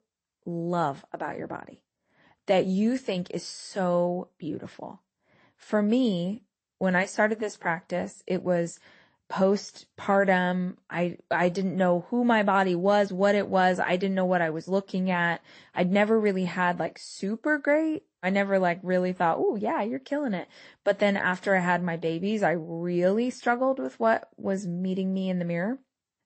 love about your body that you think is so beautiful for me when i started this practice it was postpartum i i didn't know who my body was what it was i didn't know what i was looking at i'd never really had like super great I never like really thought, "Oh, yeah, you're killing it." But then after I had my babies, I really struggled with what was meeting me in the mirror.